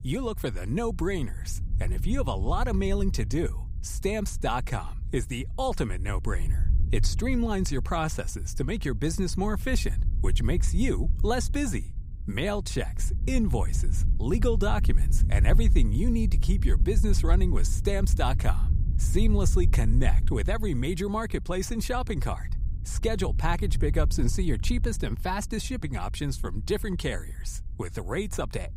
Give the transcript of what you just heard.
you look for the no brainers. And if you have a lot of mailing to do, Stamps.com is the ultimate no brainer. It streamlines your processes to make your business more efficient, which makes you less busy. Mail checks, invoices, legal documents, and everything you need to keep your business running with Stamps.com seamlessly connect with every major marketplace and shopping cart. Schedule package pickups and see your cheapest and fastest shipping options from different carriers, with rates up to